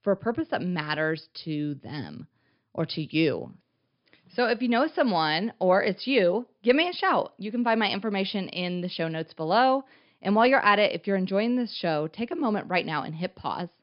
for a purpose that matters to them or to you. So if you know someone or it's you, give me a shout. You can find my information in the show notes below. And while you're at it, if you're enjoying this show, take a moment right now and hit pause.